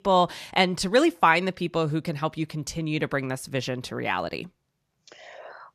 and to really find the people who can help you continue to bring this vision to reality?